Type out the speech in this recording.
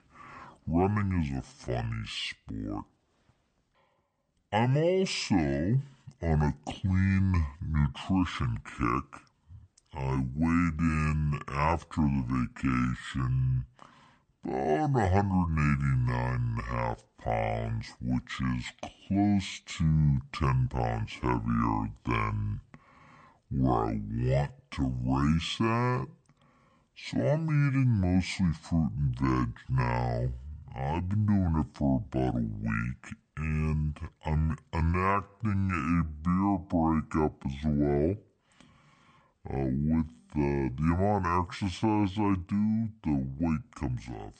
Running is a funny sport. I'm also on a clean nutrition kick. I weighed in after the vacation about 189 and a half pounds, which is close to 10 pounds heavier than where I want to race at. So I'm eating mostly fruit and veg now. I've been doing it for about a week, and I'm enacting a beer breakup as well. Uh, with uh, the amount of exercise I do, the weight comes off